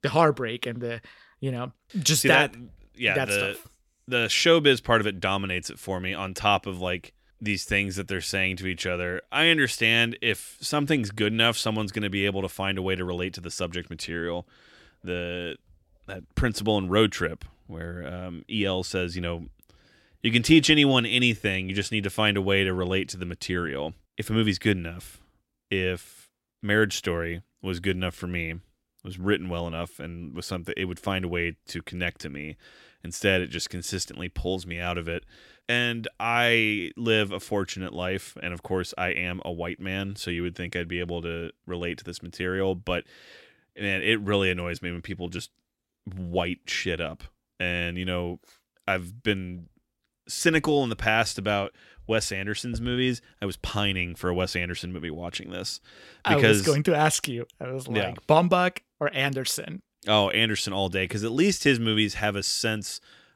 the heartbreak and the, you know, just See, that, that yeah, that the stuff. The showbiz part of it dominates it for me on top of like these things that they're saying to each other. I understand if something's good enough, someone's going to be able to find a way to relate to the subject material. The That principle in Road Trip, where um, EL says, you know, you can teach anyone anything, you just need to find a way to relate to the material. If a movie's good enough, if Marriage Story was good enough for me was written well enough and was something it would find a way to connect to me. Instead it just consistently pulls me out of it. And I live a fortunate life, and of course I am a white man, so you would think I'd be able to relate to this material, but man, it really annoys me when people just white shit up. And you know, I've been cynical in the past about Wes Anderson's movies. I was pining for a Wes Anderson movie. Watching this, because, I was going to ask you. I was like, yeah. "Bumbuck or Anderson?" Oh, Anderson all day because at least his movies have a sense